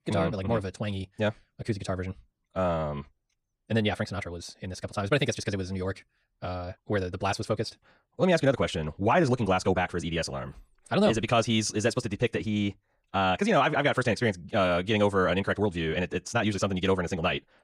guitar, mm-hmm. but like mm-hmm. more of a twangy Yeah. acoustic guitar version. Um and then yeah, Frank Sinatra was in this a couple times, but I think that's just cuz it was in New York uh where the the blast was focused. Well, let me ask you another question. Why does looking glass go back for his EDS alarm? I don't know. Is it because he's is that supposed to depict that he Because, uh, you know, I've I've got first hand experience uh getting over an incorrect worldview and it, it's not usually something you get over in a single night.